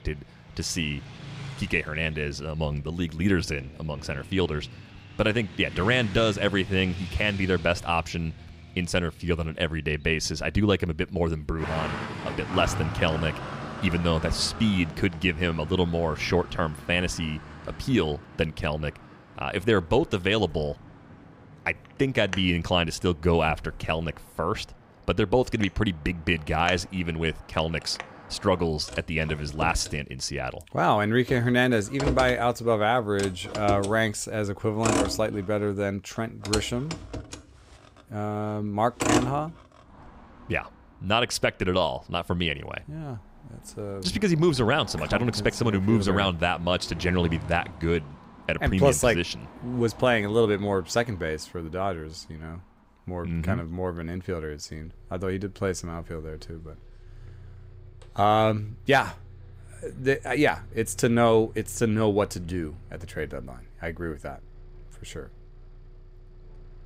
to see Kike Hernandez among the league leaders in, among center fielders. But I think, yeah, Duran does everything. He can be their best option in center field on an everyday basis. I do like him a bit more than Bruhan, a bit less than Kelnick, even though that speed could give him a little more short term fantasy appeal than Kelnick. Uh, if they're both available, I think I'd be inclined to still go after Kelnick first but they're both going to be pretty big bid guys even with kelnick's struggles at the end of his last stint in seattle. wow enrique hernandez even by outs above average uh, ranks as equivalent or slightly better than trent grisham uh, mark canha yeah not expected at all not for me anyway yeah that's uh just because he moves around so much i don't expect someone who moves leader. around that much to generally be that good at a and premium plus, position like, was playing a little bit more second base for the dodgers you know. More mm-hmm. kind of more of an infielder it seemed, although he did play some outfield there too. But, um, yeah, the, uh, yeah, it's to know it's to know what to do at the trade deadline. I agree with that, for sure.